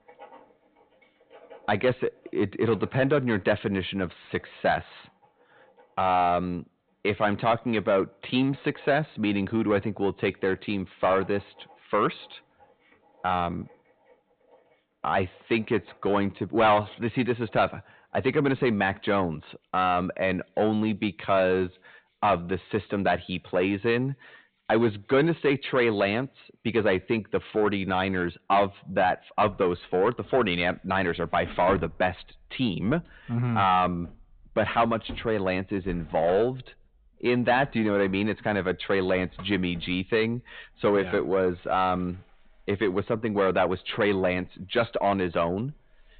I guess it, it, it'll depend on your definition of success. Um, if I'm talking about team success, meaning who do I think will take their team farthest first, um, I think it's going to. Well, see, this is tough. I think I'm going to say Mac Jones. Um, and only because of the system that he plays in. I was going to say Trey Lance because I think the 49ers of that of those four, the 49ers are by far the best team. Mm-hmm. Um but how much Trey Lance is involved in that, do you know what I mean? It's kind of a Trey Lance Jimmy G thing. So if yeah. it was um if it was something where that was Trey Lance just on his own,